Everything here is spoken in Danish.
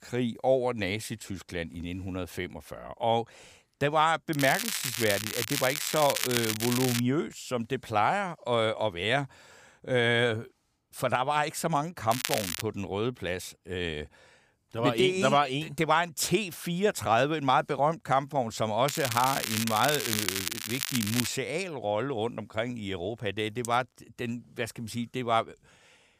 over Nazi-Tyskland i 1945. Og det var bemærkelsesværdigt, at det var ikke så øh, volumøst, som det plejer at, at være. Øh, for der var ikke så mange kampvogne på den røde plads. Øh, der var, en, det er, der var en det, det var en T34 en meget berømt kampvogn, som også har en meget øh, vigtig museal rolle rundt omkring i Europa det det var den hvad skal man sige det var